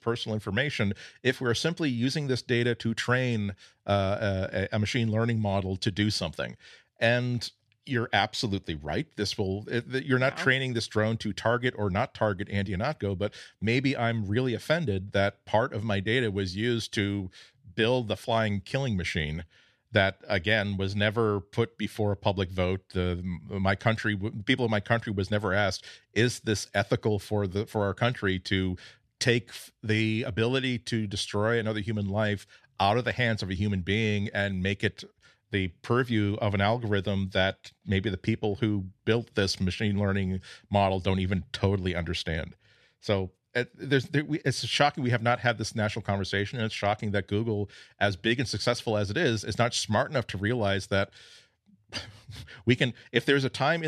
personal information if we're simply using this data to train uh, a, a machine learning model to do something. And you're absolutely right. This will it, you're not yeah. training this drone to target or not target Andy go, and but maybe I'm really offended that part of my data was used to build the flying killing machine. That again was never put before a public vote. The my country, people in my country, was never asked: Is this ethical for the for our country to take the ability to destroy another human life out of the hands of a human being and make it the purview of an algorithm that maybe the people who built this machine learning model don't even totally understand? So. It's shocking we have not had this national conversation. And it's shocking that Google, as big and successful as it is, is not smart enough to realize that we can, if there's a time